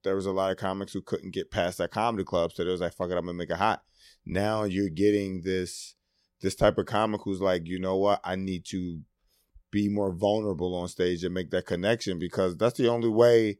there was a lot of comics who couldn't get past that comedy club so they was like fuck it I'm gonna make it hot now you're getting this this type of comic who's like, you know what I need to be more vulnerable on stage and make that connection because that's the only way.